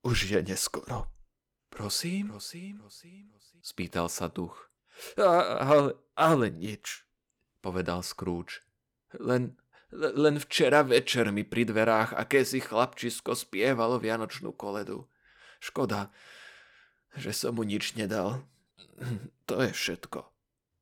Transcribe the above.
Už je neskoro. Prosím? prosím, prosím, prosím. Spýtal sa duch. Ale nič, povedal Skrúč. Len... Len včera večer mi pri dverách aké si chlapčisko spievalo Vianočnú koledu. Škoda, že som mu nič nedal. To je všetko.